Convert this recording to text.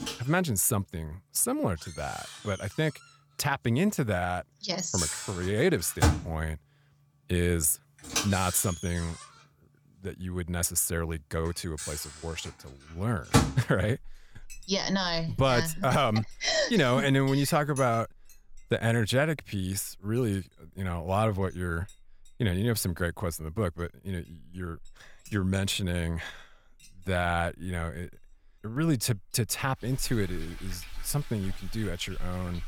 have mentioned something similar to that. But I think tapping into that, yes. from a creative standpoint is not something that you would necessarily go to a place of worship to learn, right? Yeah, no, but, yeah. um, you know, and then when you talk about the energetic piece, really, you know, a lot of what you're you know, you have some great quotes in the book, but you know, you're you're mentioning that you know, it, it really to to tap into it is, is something you can do at your own